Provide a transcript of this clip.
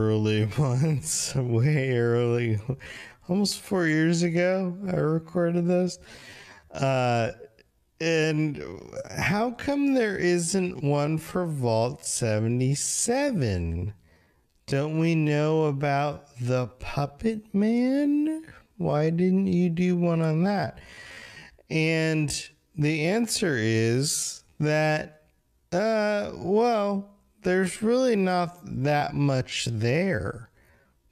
ones, way early, almost four years ago, I recorded those. Uh, and how come there isn't one for Vault 77? Don't we know about The Puppet Man? Why didn't you do one on that? And the answer is that, uh, well, there's really not that much there.